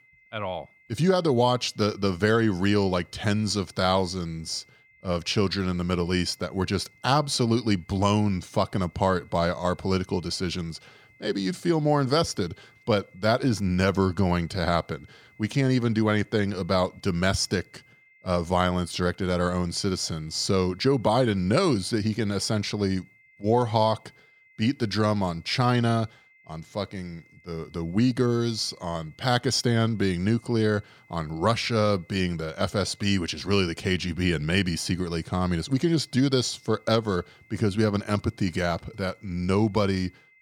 at all. If you had to watch the, the very real, like tens of thousands of children in the middle east that were just absolutely blown fucking apart by our political decisions maybe you'd feel more invested but that is never going to happen we can't even do anything about domestic uh, violence directed at our own citizens so joe biden knows that he can essentially warhawk beat the drum on china on fucking the, the Uyghurs, on Pakistan being nuclear, on Russia being the FSB, which is really the KGB and maybe secretly communist. We can just do this forever because we have an empathy gap that nobody